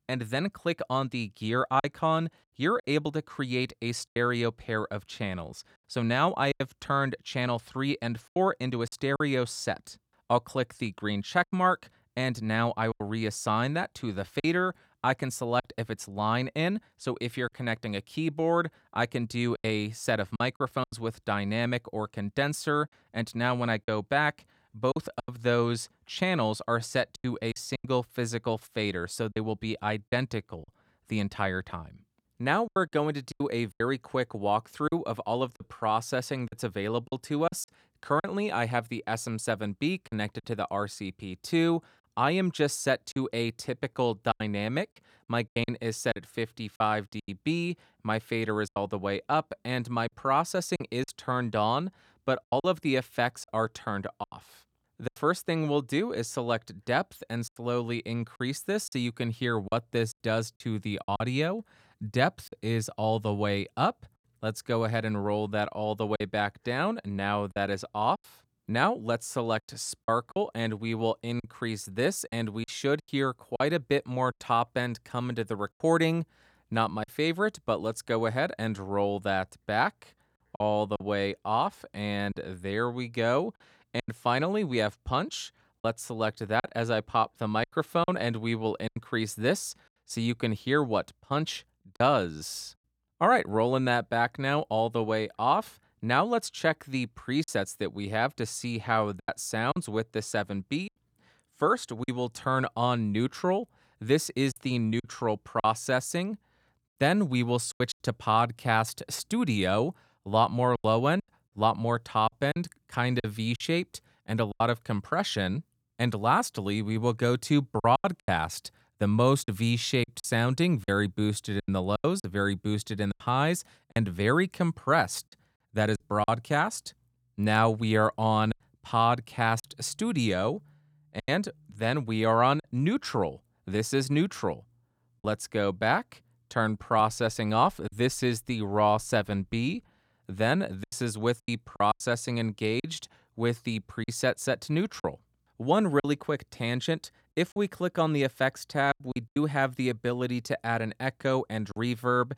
and then click on the gear icon, you're able to create a stereo pair of channels. So now I have turned channel three and four into a stereo set. I'll click the green check mark, and now I will reassign that to the fader. I can select if it's line in. So if you're connecting a keyboard, I can do a set of microphones with dynamic or condenser. And now when I go back, both of those channels are set to a single physical fader, so they will be identical the entire time. Now we're going to do a very quick walkthrough of all of the processing that's available to us. Currently, I have the SM7B connected to the RCP2. I am just set to a typical dynamic. My gain is set at 55 dB. My fader is all the way up, and my processing is turned on, but all of the effects are turned off. The first thing we'll do is select depth and slowly increase this so you can hear what this does to the audio. Depth is all the way up. Let's go ahead and roll that all the way back down. Now that is off. Now let's select sparkle and we will increase this and we should hear quite a bit more top end come into the recording. Not my favorite, but let's go ahead and roll that back all the way off and there we go. And finally, we have Punch. Let's select that as I pop the microphone and we will increase this so you can hear what Punch does. All right, rolling that back now all the way off. Now let's check the presets that we have to see how that sounds with the 7B. First, we will turn on Neutral, this is the neutral processing. Then we will switch to Podcast Studio, a lot more low end lot more top end kind of v-shaped and a lot of compression and lastly we will go to broadcast the most v-shaped sounding very boosted in the lows very boosted in the highs and very compressed that is broadcast now we are on podcast studio and then we are on neutral this is neutral let's go back turn processing off this is the raw 7b then, this is with the processing engaged with the preset set to neutral. One really quick tangent if we click on the effects tab, we do have the ability to add an echo and reverb,